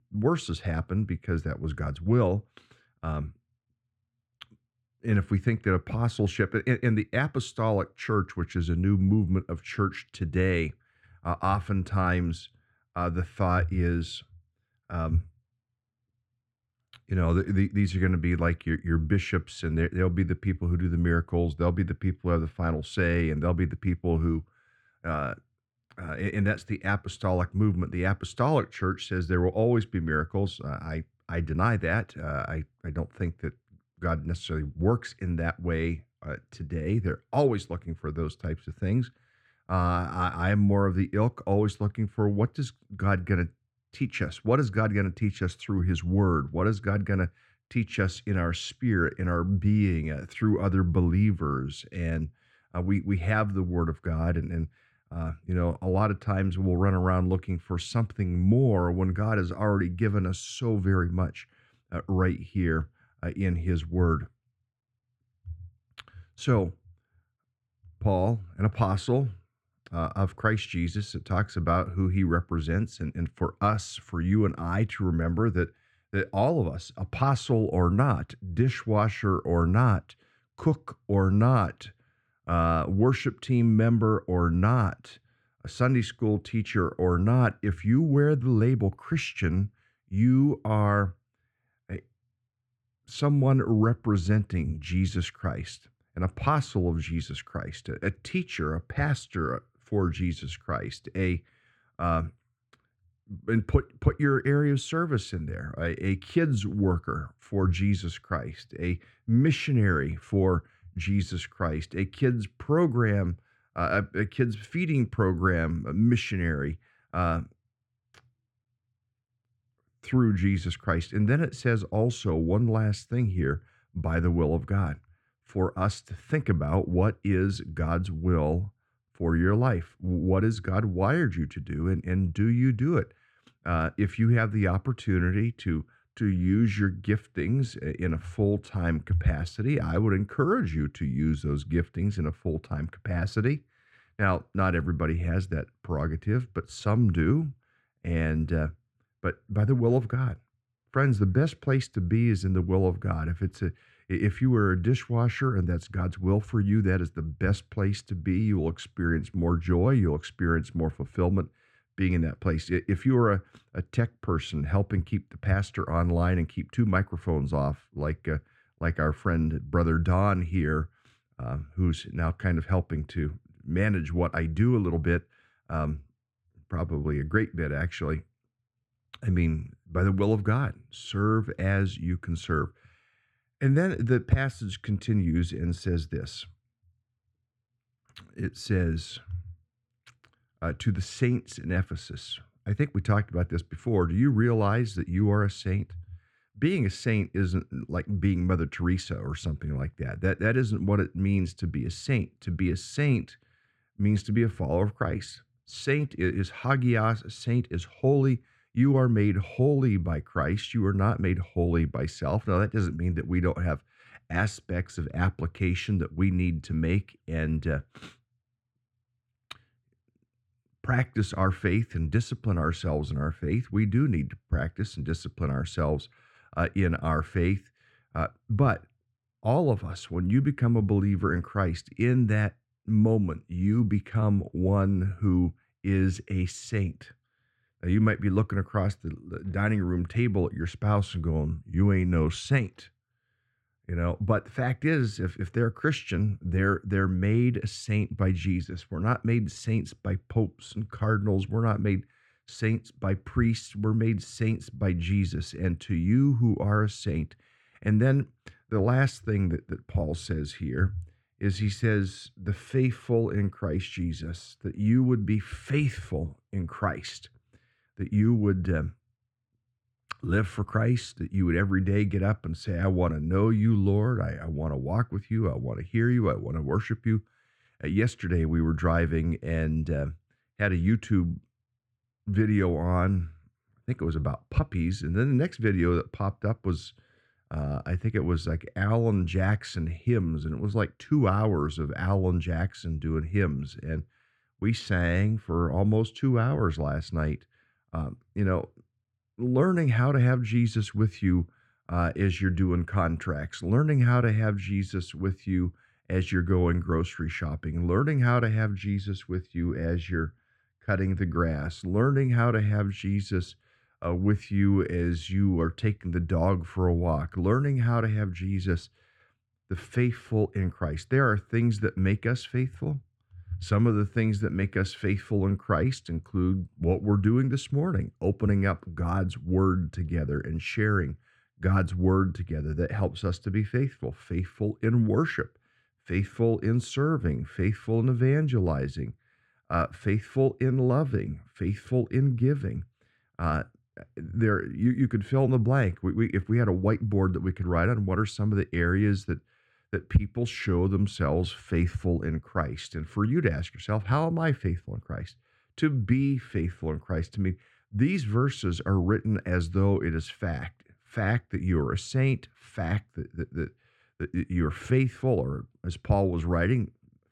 worse has happened because that was god's will um and if we think that apostleship and the apostolic church, which is a new movement of church today, uh, oftentimes uh, the thought is, um, you know, the, the, these are going to be like your, your bishops, and they'll be the people who do the miracles. They'll be the people who have the final say, and they'll be the people who, uh, uh, and that's the apostolic movement. The apostolic church says there will always be miracles. Uh, I I deny that. Uh, I I don't think that. God necessarily works in that way uh, today. They're always looking for those types of things. Uh, I, I'm more of the ilk, always looking for what does God going to teach us? What is God going to teach us through His Word? What is God going to teach us in our spirit, in our being uh, through other believers? And uh, we we have the Word of God, and, and uh, you know, a lot of times we'll run around looking for something more when God has already given us so very much uh, right here. In his word. So, Paul, an apostle uh, of Christ Jesus, it talks about who he represents. And, and for us, for you and I to remember that, that all of us, apostle or not, dishwasher or not, cook or not, uh, worship team member or not, a Sunday school teacher or not, if you wear the label Christian, you are. Someone representing Jesus Christ, an apostle of Jesus Christ, a teacher, a pastor for Jesus Christ, a uh, and put, put your area of service in there, a, a kids' worker for Jesus Christ, a missionary for Jesus Christ, a kids' program, uh, a, a kids' feeding program, a missionary. Uh, through jesus christ and then it says also one last thing here by the will of god for us to think about what is god's will for your life what has god wired you to do and and do you do it uh, if you have the opportunity to to use your giftings in a full-time capacity i would encourage you to use those giftings in a full-time capacity now not everybody has that prerogative but some do and uh, but by the will of God, friends, the best place to be is in the will of God. If it's a, if you are a dishwasher and that's God's will for you, that is the best place to be. You will experience more joy. You'll experience more fulfillment being in that place. If you are a, a tech person, helping keep the pastor online and keep two microphones off, like uh, like our friend Brother Don here, um, who's now kind of helping to manage what I do a little bit, um, probably a great bit actually. I mean, by the will of God, serve as you can serve, and then the passage continues and says this. It says uh, to the saints in Ephesus. I think we talked about this before. Do you realize that you are a saint? Being a saint isn't like being Mother Teresa or something like that. That that isn't what it means to be a saint. To be a saint means to be a follower of Christ. Saint is hagias. Saint is holy. You are made holy by Christ. You are not made holy by self. Now, that doesn't mean that we don't have aspects of application that we need to make and uh, practice our faith and discipline ourselves in our faith. We do need to practice and discipline ourselves uh, in our faith. Uh, but all of us, when you become a believer in Christ, in that moment, you become one who is a saint. Now, you might be looking across the dining room table at your spouse and going you ain't no saint you know but the fact is if, if they're a christian they're, they're made a saint by jesus we're not made saints by popes and cardinals we're not made saints by priests we're made saints by jesus and to you who are a saint and then the last thing that, that paul says here is he says the faithful in christ jesus that you would be faithful in christ that you would um, live for Christ, that you would every day get up and say, I wanna know you, Lord. I, I wanna walk with you. I wanna hear you. I wanna worship you. Uh, yesterday we were driving and uh, had a YouTube video on, I think it was about puppies. And then the next video that popped up was, uh, I think it was like Alan Jackson hymns. And it was like two hours of Alan Jackson doing hymns. And we sang for almost two hours last night. Um, you know, learning how to have Jesus with you uh, as you're doing contracts, learning how to have Jesus with you as you're going grocery shopping, learning how to have Jesus with you as you're cutting the grass, learning how to have Jesus uh, with you as you are taking the dog for a walk, learning how to have Jesus, the faithful in Christ. There are things that make us faithful. Some of the things that make us faithful in Christ include what we're doing this morning, opening up God's Word together and sharing God's Word together. That helps us to be faithful, faithful in worship, faithful in serving, faithful in evangelizing, uh, faithful in loving, faithful in giving. Uh, there, you, you could fill in the blank. We, we if we had a whiteboard that we could write on, what are some of the areas that? that people show themselves faithful in christ and for you to ask yourself how am i faithful in christ to be faithful in christ to me these verses are written as though it is fact fact that you are a saint fact that, that, that, that you're faithful or as paul was writing